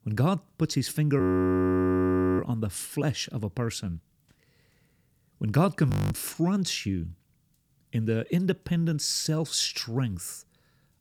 when God puts His finger on the flesh of a person, when God confronts you, in the independent self strength